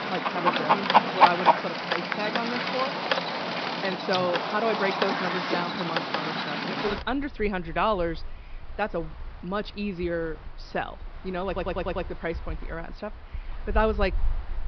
like have as a what I would have put a price tag on this for. And so, yeah. how do I break those numbers down per month and all that stuff? And if it was under three hundred dollars, that's a much easier sell, you know, like the price point that you're at and stuff. But that was like